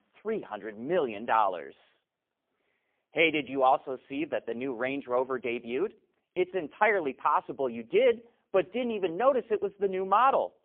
$300 million. Hey, did you also see that the new Range Rover debuted? It's entirely possible you did, but didn't even notice it was the new model.